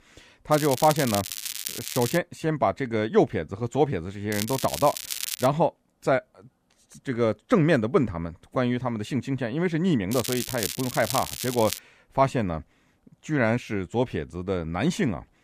。他就发现呢。首先，先把这个右撇子和左撇子这些人都找到，然后再这个正面的问他们关于他们的性侵向。因为是匿名的，所以他也不用害怕。结果发现呢，居然是左撇子的男性啊